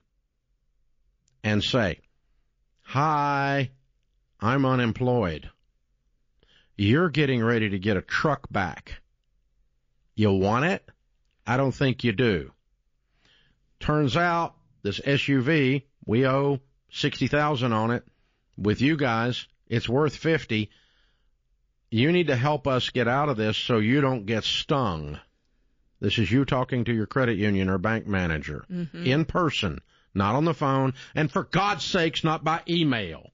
and say hi i'm unemployed you're getting ready to get a truck back you want it? I don't think you do. Turns out this SUV, we owe 60,000 on it. With you guys, it's worth 50. You need to help us get out of this so you don't get stung. This is you talking to your credit union or bank manager mm-hmm. in person, not on the phone and for God's sakes not by email.